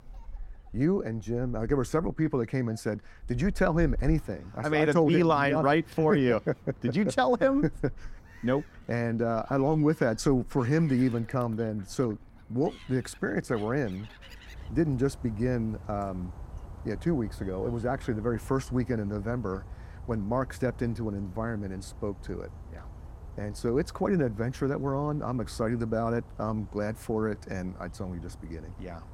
you and Jim, uh, there were several people that came and said, did you tell him anything? I made I told a him right for you. Did you tell him? nope. And, uh, along with that, so for him to even come then, so what the experience that we're in didn't just begin, um, yeah, two weeks ago. It was actually the very first weekend in November when Mark stepped into an environment and spoke to it. Yeah. And so it's quite an adventure that we're on. I'm excited about it. I'm glad for it. And it's only just beginning. Yeah,